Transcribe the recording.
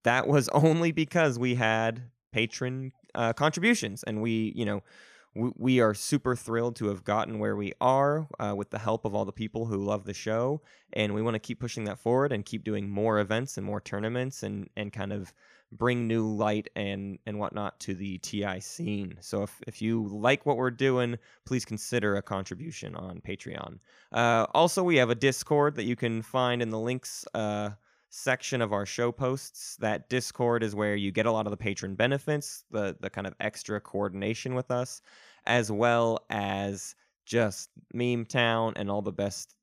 that was only because we had patron uh, contributions. And we, you know. We are super thrilled to have gotten where we are uh, with the help of all the people who love the show. And we want to keep pushing that forward and keep doing more events and more tournaments and, and kind of bring new light and, and whatnot to the TI scene. So if, if you like what we're doing, please consider a contribution on Patreon. Uh, also, we have a Discord that you can find in the links. Uh, section of our show posts that discord is where you get a lot of the patron benefits the the kind of extra coordination with us as well as just meme town and all the best